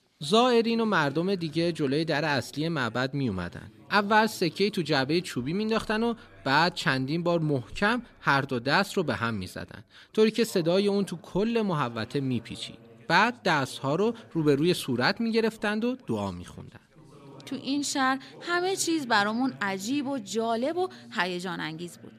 زائرین و مردم دیگه جلوی در اصلی معبد می اومدن. اول سکه تو جعبه چوبی مینداختن و بعد چندین بار محکم هر دو دست رو به هم می زدن. طوری که صدای اون تو کل محوته میپیچید. بعد دست ها رو روبروی صورت می گرفتند و دعا می خوندن. تو این شهر همه چیز برامون عجیب و جالب و هیجان انگیز بود.